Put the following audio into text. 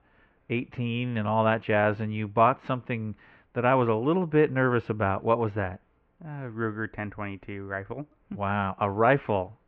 and all that jazz and you bought something that i was a little bit nervous about what was that a ruger 1022 rifle wow a rifle